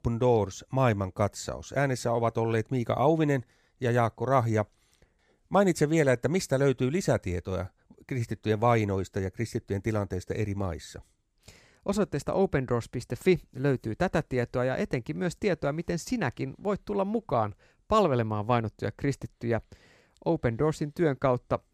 Doors, maailman katsaus. Äänessä ovat olleet Miika Auvinen ja Jaakko Rahja. Mainitsen vielä, että mistä löytyy lisätietoja kristittyjen vainoista ja kristittyjen tilanteista eri maissa. Osoitteesta opendoors.fi löytyy tätä tietoa ja etenkin myös tietoa, miten sinäkin voit tulla mukaan palvelemaan vainottuja kristittyjä. Open Doorsin työn kautta